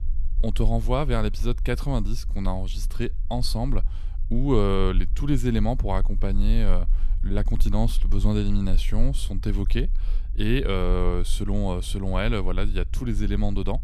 on te renvoie vers l'épisode 90 qu'on a enregistré ensemble, où euh, les, tous les éléments pour accompagner... Euh la continence, le besoin d'élimination sont évoqués et euh, selon, selon elle, voilà il y a tous les éléments dedans.